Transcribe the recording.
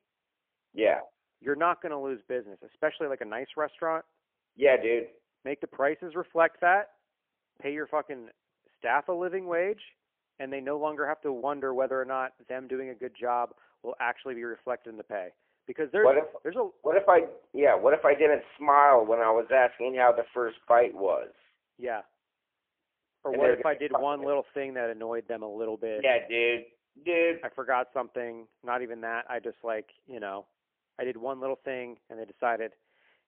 Yeah. You're not going to lose business, especially like a nice restaurant. Yeah, dude. Make the prices reflect that. Pay your fucking staff a living wage and they no longer have to wonder whether or not them doing a good job will actually be reflected in the pay. Because there's what if, there's a What if I Yeah, what if I didn't smile when I was asking how the first bite was? Yeah. Or and what if I did one little it. thing that annoyed them a little bit? Yeah, dude. Dude, I forgot something. Not even that. I just like, you know, I did one little thing and they decided,